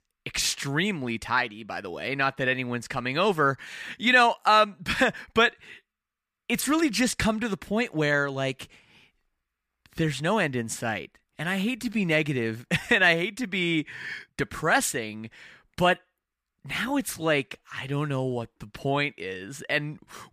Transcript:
extremely tidy by the way not that anyone's coming over you know um but it's really just come to the point where like there's no end in sight and I hate to be negative and I hate to be depressing but now it's like, I don't know what the point is. And